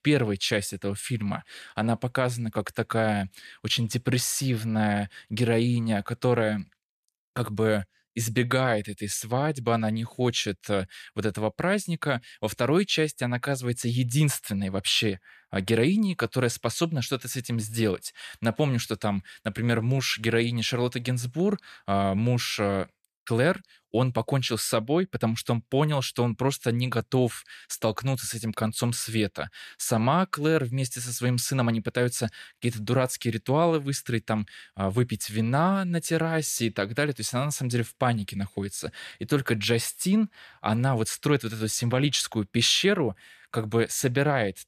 первой части этого фильма, она показана как такая очень депрессивная героиня, которая как бы... Избегает этой свадьбы, она не хочет вот этого праздника. Во второй части она оказывается единственной вообще героиней, которая способна что-то с этим сделать. Напомню, что там, например, муж героини Шарлотты Генсбур муж. Клэр, он покончил с собой, потому что он понял, что он просто не готов столкнуться с этим концом света. Сама Клэр вместе со своим сыном, они пытаются какие-то дурацкие ритуалы выстроить, там выпить вина на террасе и так далее. То есть она на самом деле в панике находится. И только Джастин, она вот строит вот эту символическую пещеру, как бы собирает